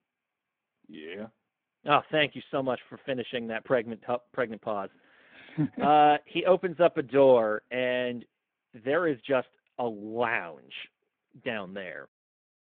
Yeah. Oh, thank you so much for finishing that pregnant uh, pregnant pause. Uh he opens up a door and there is just a lounge down there.